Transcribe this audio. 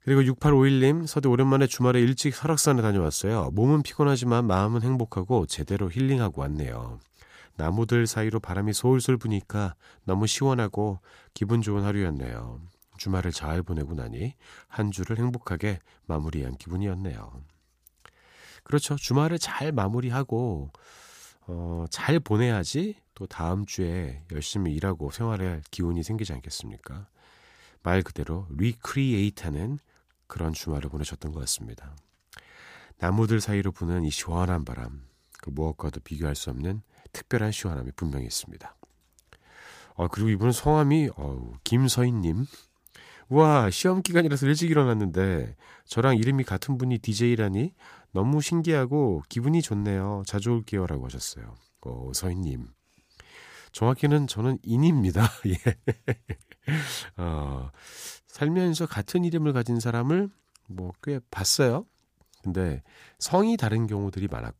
그리고 6851님, 서대 오랜만에 주말에 일찍 설악산에 다녀왔어요. 몸은 피곤하지만 마음은 행복하고 제대로 힐링하고 왔네요. 나무들 사이로 바람이 솔솔 부니까 너무 시원하고 기분 좋은 하루였네요. 주말을 잘 보내고 나니 한 주를 행복하게 마무리한 기분이었네요. 그렇죠. 주말을 잘 마무리하고 어~ 잘 보내야지 또 다음 주에 열심히 일하고 생활할 기운이 생기지 않겠습니까 말 그대로 리크리에이하는 그런 주말을 보내셨던 것 같습니다 나무들 사이로 부는 이 시원한 바람 그 무엇과도 비교할 수 없는 특별한 시원함이 분명히 있습니다 어~ 그리고 이분은 성함이 어~ 김서인 님 우와, 시험기간이라서 일찍 일어났는데, 저랑 이름이 같은 분이 DJ라니, 너무 신기하고 기분이 좋네요. 자주 올게요. 라고 하셨어요. 어 서인님. 정확히는 저는 인입니다. 예. 어, 살면서 같은 이름을 가진 사람을 뭐꽤 봤어요. 근데 성이 다른 경우들이